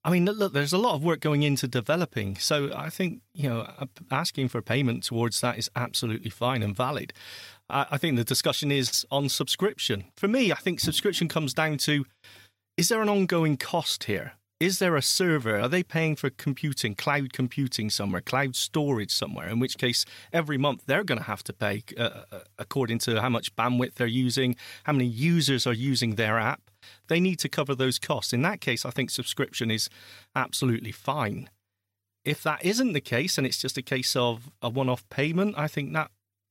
I mean, look, there's a lot of work going into developing. So I think, you know, asking for payment towards that is absolutely fine and valid. I, I think the discussion is on subscription. For me, I think subscription comes down to is there an ongoing cost here? Is there a server? Are they paying for computing, cloud computing somewhere, cloud storage somewhere? In which case, every month they're going to have to pay uh, according to how much bandwidth they're using, how many users are using their app. They need to cover those costs. In that case, I think subscription is absolutely fine. If that isn't the case and it's just a case of a one off payment, I think that